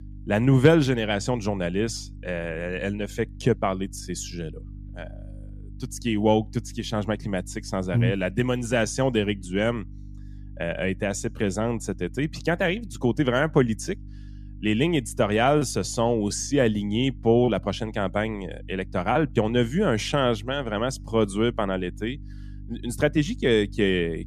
la nouvelle génération de journalistes, euh, elle, elle ne fait que parler de ces sujets-là. Tout ce qui est woke, tout ce qui est changement climatique, sans arrêt. Mmh. La démonisation d'Éric Duhaime euh, a été assez présente cet été. Puis quand tu arrives du côté vraiment politique, les lignes éditoriales se sont aussi alignées pour la prochaine campagne électorale. Puis on a vu un changement vraiment se produire pendant l'été. Une, une stratégie qui, qui,